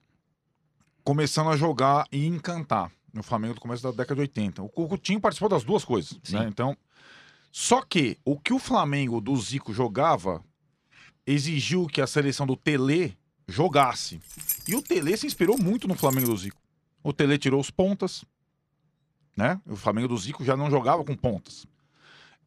começando a jogar e encantar no Flamengo do começo da década de 80. O Coutinho participou das duas coisas. Né? Então, Só que o que o Flamengo do Zico jogava exigiu que a seleção do Telê jogasse. E o Telê se inspirou muito no Flamengo do Zico. O Tele tirou os pontas, né? O Flamengo do Zico já não jogava com pontas.